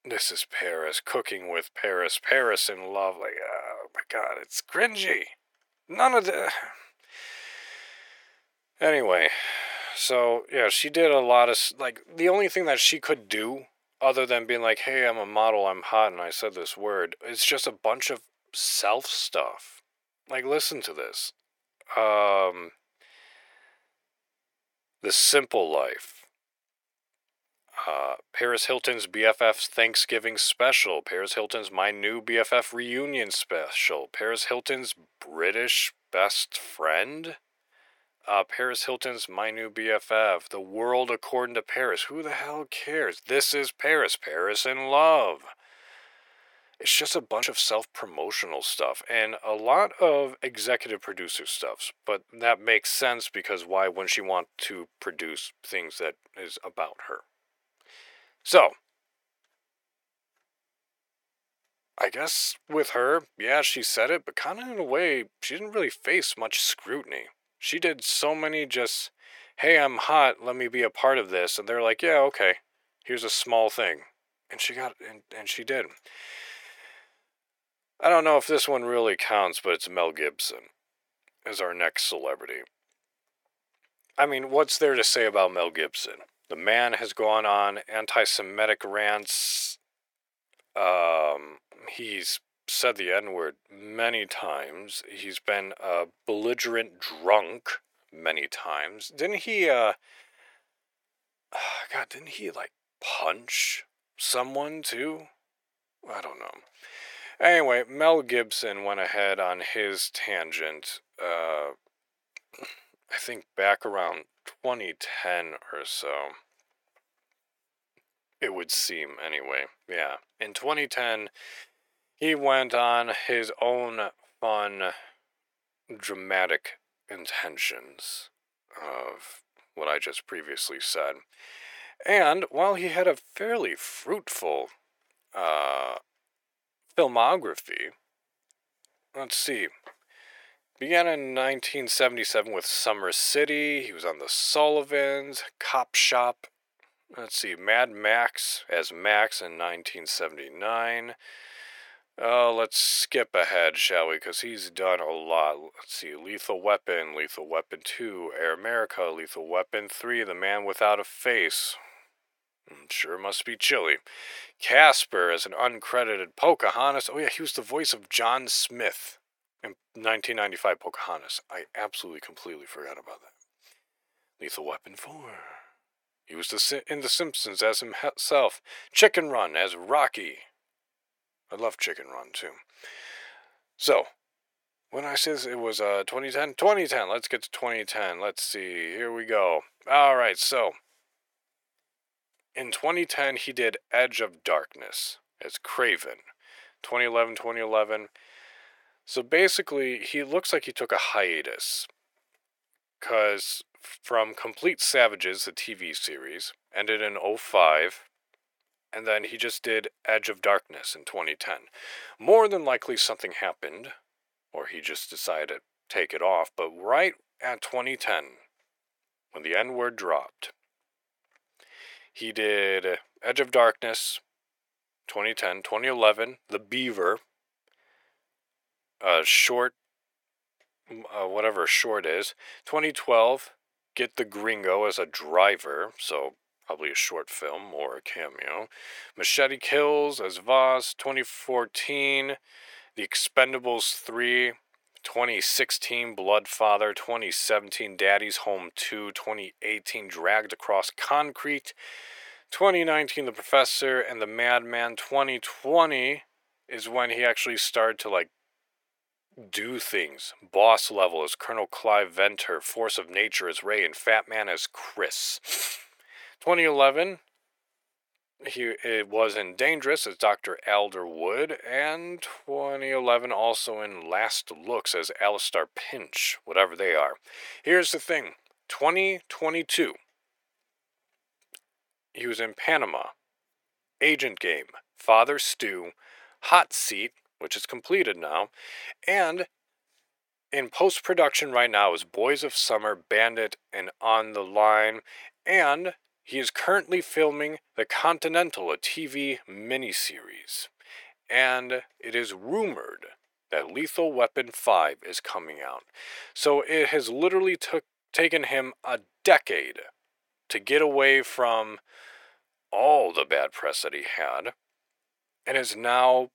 this is Paris, cooking with Paris, Paris in love, like oh my god, it's cringy. None of the Anyway, so, yeah, she did a lot of like the only thing that she could do other than being like, "Hey, I'm a model, I'm hot, and I said this word." It's just a bunch of self stuff. Like listen to this. Um The simple life. Uh, Paris Hilton's BFF's Thanksgiving special, Paris Hilton's my new BFF reunion special, Paris Hilton's British best friend uh Paris Hilton's my new BFF, the world according to Paris. Who the hell cares? This is Paris, Paris in love. It's just a bunch of self-promotional stuff and a lot of executive producer stuffs, but that makes sense because why wouldn't she want to produce things that is about her? So, I guess with her, yeah, she said it, but kind of in a way she didn't really face much scrutiny. She did so many just hey I'm hot let me be a part of this and they're like yeah okay here's a small thing and she got and, and she did I don't know if this one really counts but it's Mel Gibson as our next celebrity I mean what's there to say about Mel Gibson the man has gone on anti-semitic rants um he's Said the n word many times, he's been a belligerent drunk many times. Didn't he, uh, god, didn't he like punch someone too? I don't know. Anyway, Mel Gibson went ahead on his tangent, uh, I think back around 2010 or so, it would seem, anyway. Yeah, in 2010. He went on his own fun, dramatic intentions of what I just previously said. And while he had a fairly fruitful uh, filmography, let's see, began in 1977 with Summer City. He was on The Sullivans, Cop Shop. Let's see, Mad Max as Max in 1979. Oh, uh, let's skip ahead, shall we? Because he's done a lot. Let's see. Lethal Weapon, Lethal Weapon 2, Air America, Lethal Weapon 3, The Man Without a Face. I'm sure must be chilly Casper as an uncredited Pocahontas. Oh, yeah, he was the voice of John Smith in 1995 Pocahontas. I absolutely completely forgot about that. Lethal Weapon 4, He was the, in The Simpsons as himself. Chicken Run as Rocky i love chicken run too so when i says it was uh 2010 2010 let's get to 2010 let's see here we go all right so in 2010 he did edge of darkness as craven 2011 2011 so basically he looks like he took a hiatus cuz from complete savages the tv series ended in 05 and then he just did Edge of Darkness in 2010. More than likely, something happened, or he just decided to take it off. But right at 2010, when the N word dropped, he did Edge of Darkness 2010, 2011, The Beaver, a short, uh, whatever short is, 2012, Get the Gringo as a driver. So. Probably a short film or a cameo. Machete Kills as Voss 2014, The Expendables 3, 2016, Bloodfather, 2017, Daddy's Home 2, 2018, Dragged Across Concrete, 2019, The Professor, and The Madman 2020 is when he actually started to like do things. Boss level as Colonel Clive Venter, Force of Nature as Ray, and Fat Man as Chris. 2011, he it was in Dangerous as Dr. Elderwood, and 2011 also in Last Looks as Alistair Pinch, whatever they are. Here's the thing, 2022, he was in Panama, Agent Game, Father Stew, Hot Seat, which is completed now, and in post production right now is Boys of Summer, Bandit, and On the Line, and he is currently filming the Continental, a TV miniseries and it is rumored that lethal Weapon 5 is coming out. So it has literally took taken him a decade to get away from all the bad press that he had and is now